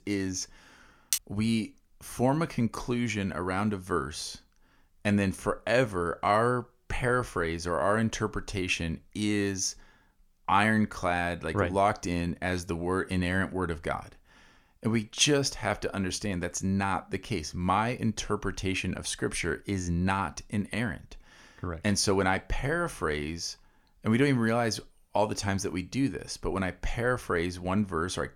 is we form a conclusion around a verse and then forever our paraphrase or our interpretation is ironclad, like right. locked in as the word inerrant word of God. And we just have to understand that's not the case. My interpretation of scripture is not inerrant. Correct. And so when I paraphrase, and we don't even realize all the times that we do this, but when I paraphrase one verse or I